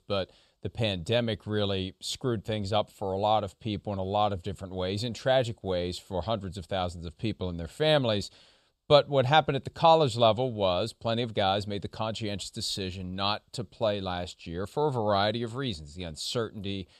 but the pandemic really screwed things up for a lot of people in a lot of different ways in tragic ways for hundreds of thousands of people and their families. But what happened at the college level was plenty of guys made the conscientious decision not to play last year for a variety of reasons. The uncertainty,